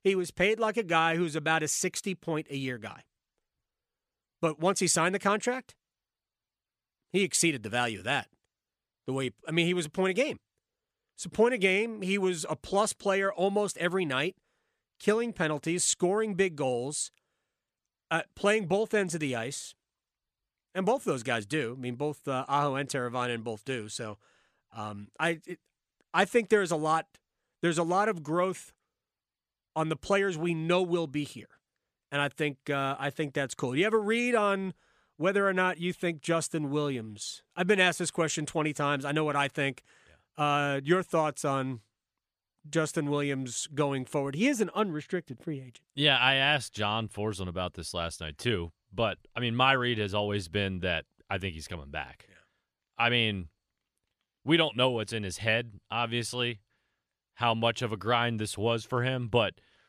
he was paid like a guy who's about a 60 point a year guy. but once he signed the contract, he exceeded the value of that the way I mean he was a point of game. It's a point of game. He was a plus player almost every night, killing penalties, scoring big goals, uh, playing both ends of the ice, and both of those guys do. I mean, both uh, Aho and and both do. So, um, I it, I think there is a lot. There's a lot of growth on the players we know will be here, and I think uh, I think that's cool. Do You have a read on whether or not you think Justin Williams. I've been asked this question twenty times. I know what I think. Uh, your thoughts on Justin Williams going forward? He is an unrestricted free agent. Yeah, I asked John Forzani about this last night too. But I mean, my read has always been that I think he's coming back. Yeah. I mean, we don't know what's in his head. Obviously, how much of a grind this was for him. But